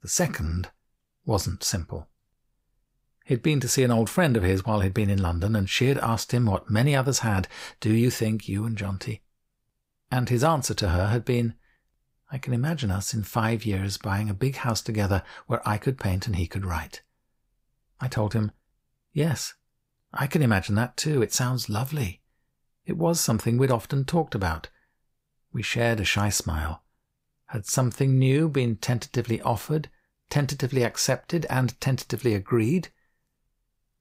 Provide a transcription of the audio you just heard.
second wasn't simple. he'd been to see an old friend of his while he'd been in london, and she had asked him what many others had: "do you think you and johnty?" and his answer to her had been: "i can imagine us in five years buying a big house together, where i could paint and he could write." i told him: "yes. i can imagine that too. it sounds lovely. It was something we'd often talked about. We shared a shy smile. Had something new been tentatively offered, tentatively accepted, and tentatively agreed?